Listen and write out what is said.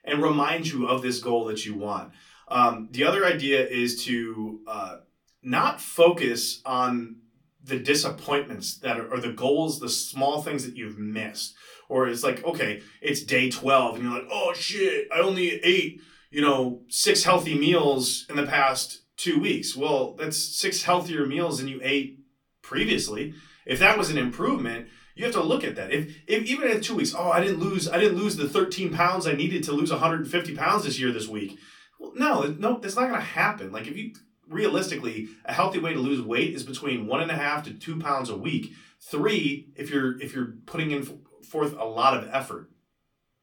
and remind you of this goal that you want. Um, the other idea is to, uh, not focus on the disappointments that are or the goals, the small things that you've missed, or it's like, okay, it's day 12 and you're like, oh shit, I only ate. You know, six healthy meals in the past two weeks. Well, that's six healthier meals than you ate previously. If that sure. was an improvement, you have to look at that. If if even in two weeks, oh, I didn't lose, I didn't lose the 13 pounds I needed to lose 150 pounds this year, this week. Well, no, no, that's not gonna happen. Like if you realistically, a healthy way to lose weight is between one and a half to two pounds a week. Three, if you're if you're putting in f- forth a lot of effort